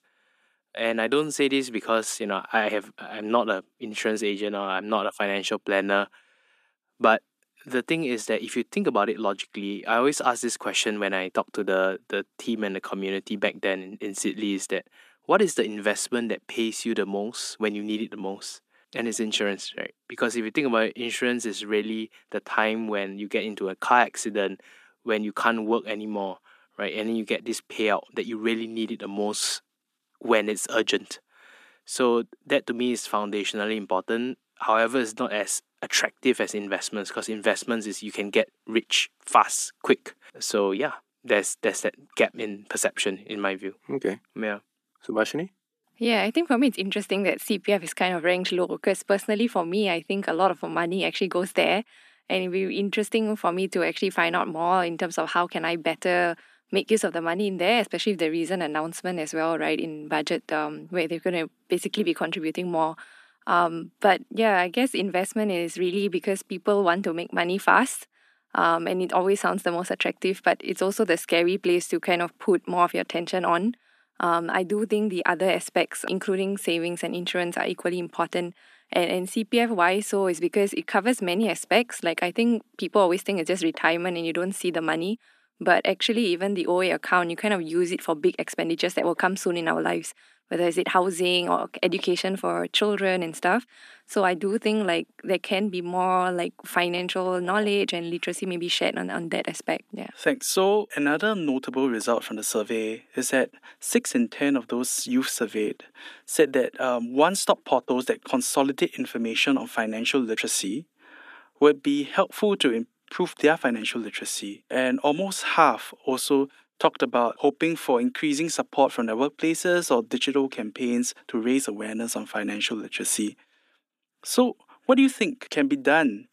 and I don't say this because you know I have I'm not an insurance agent or I'm not a financial planner but the thing is that if you think about it logically I always ask this question when I talk to the the team and the community back then in, in Sidley is that what is the investment that pays you the most when you need it the most and it's insurance, right? Because if you think about it, insurance is really the time when you get into a car accident, when you can't work anymore, right? And then you get this payout that you really need it the most when it's urgent. So that to me is foundationally important. However, it's not as attractive as investments because investments is you can get rich fast, quick. So yeah, there's, there's that gap in perception in my view. Okay. Yeah. Subashini. Yeah, I think for me it's interesting that CPF is kind of ranked low because personally for me I think a lot of money actually goes there, and it would be interesting for me to actually find out more in terms of how can I better make use of the money in there, especially if the recent announcement as well, right, in budget um, where they're gonna basically be contributing more. Um, but yeah, I guess investment is really because people want to make money fast, um, and it always sounds the most attractive, but it's also the scary place to kind of put more of your attention on. Um, I do think the other aspects including savings and insurance are equally important and, and CPF why so is because it covers many aspects like I think people always think it's just retirement and you don't see the money but actually even the OA account you kind of use it for big expenditures that will come soon in our lives whether it's housing or education for children and stuff so i do think like there can be more like financial knowledge and literacy maybe shared on, on that aspect yeah thanks so another notable result from the survey is that six in ten of those youth surveyed said that um, one-stop portals that consolidate information on financial literacy would be helpful to improve their financial literacy and almost half also Talked about hoping for increasing support from the workplaces or digital campaigns to raise awareness on financial literacy. So, what do you think can be done